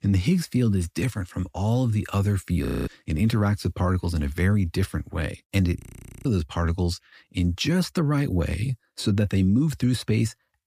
And the Higgs field is different from all of the other fields. It interacts with particles in a very different way. And it with those particles in just the right way. So, that they move through space